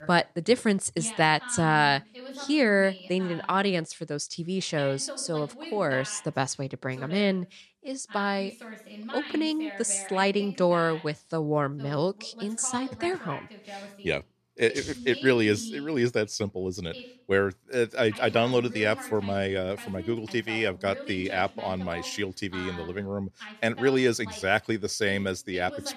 But the difference is that uh, here they need an audience for those TV shows. So, of course, the best way to bring them in is by opening the sliding door with the warm milk inside their home. yeah. It, it really is it really is that simple isn't it where i, I downloaded the app for my uh, for my google tv i've got the app on my shield tv in the living room and it really is exactly the same as the app